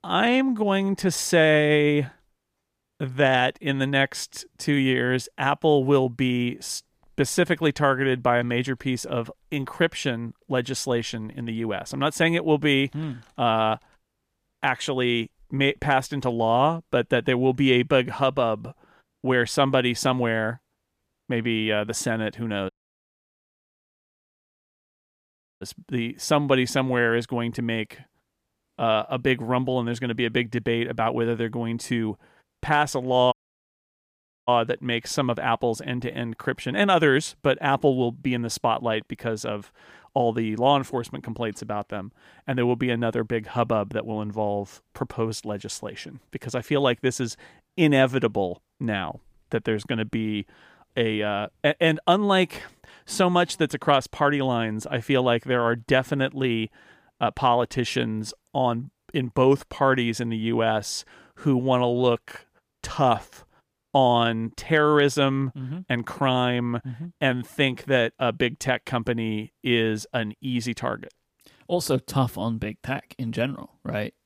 i'm going to say that in the next two years apple will be st- Specifically targeted by a major piece of encryption legislation in the U.S. I'm not saying it will be hmm. uh, actually ma- passed into law, but that there will be a bug hubbub where somebody somewhere, maybe uh, the Senate, who knows the somebody somewhere is going to make uh, a big rumble, and there's going to be a big debate about whether they're going to pass a law that makes some of Apple's end-to-end encryption and others, but Apple will be in the spotlight because of all the law enforcement complaints about them and there will be another big hubbub that will involve proposed legislation because i feel like this is inevitable now that there's going to be a uh, and unlike so much that's across party lines i feel like there are definitely uh, politicians on in both parties in the us who want to look tough on terrorism mm-hmm. and crime, mm-hmm. and think that a big tech company is an easy target. Also tough on big tech in general, right?